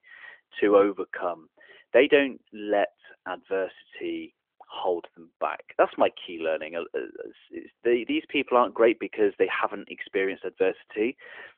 to overcome. They don't let adversity hold them back that's my key learning the, these people aren't great because they haven't experienced adversity